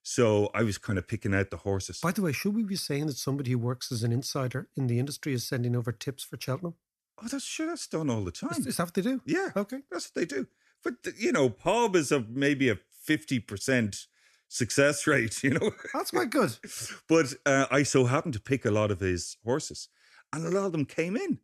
So I was kind of picking out the horses. By the way, should we be saying that somebody who works as an insider in the industry is sending over tips for Cheltenham? Oh, that's sure. That's done all the time. Is, is that what they do? Yeah. Okay. That's what they do. But, the, you know, Pob is a, maybe a 50%. Success rate, you know, that's quite good. but uh, I so happened to pick a lot of his horses and a lot of them came in,